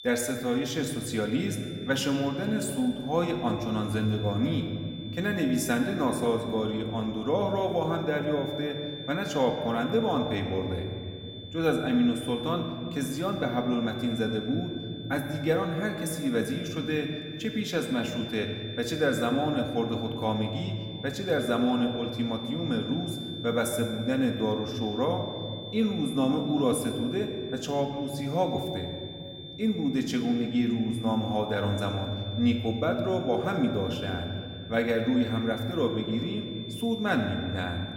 در ستایش سوسیالیزم و شمردن سودهای آنچنان زندگانی که نه نویسنده ناسازگاری آن دو راه را با هم دریافته و نه چاپ کننده به آن پی برده. جز از امین سلطان که زیان به حبل المتین زده بود از دیگران هر کسی وزیر شده چه پیش از مشروطه و چه در زمان خرد خودکامگی و چه در زمان التیماتیوم روس و بسته بودن دار و شورا این روزنامه او را ستوده و چهابلوسی ها گفته این بوده چگونگی روزنامه ها در آن زمان نیک و بد را با هم می داشتند و اگر روی هم رفته را بگیریم سودمند می بودند.